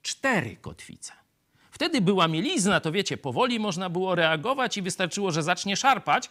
cztery kotwice. Wtedy była mielizna, to wiecie, powoli można było reagować i wystarczyło, że zacznie szarpać,